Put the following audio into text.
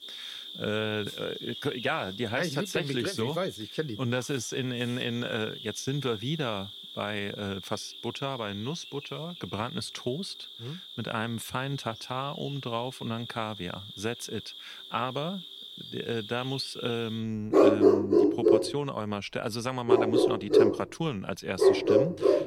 Äh, äh, ja, die heißt ja, ich tatsächlich Begriff, so. Ich weiß, ich kenn die. Und das ist in in in äh, jetzt sind wir wieder bei äh, fast Butter, bei Nussbutter, gebranntes Toast mhm. mit einem feinen tatar oben drauf und dann Kaviar. Setz it. Aber da muss ähm, ähm, die Proportion einmal ste- Also, sagen wir mal, da muss auch die Temperaturen als erstes stimmen.